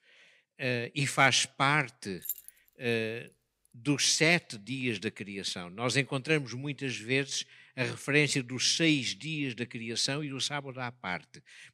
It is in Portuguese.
e faz parte dos sete dias da criação. Nós encontramos muitas vezes a referência dos seis dias da criação e o sábado à parte.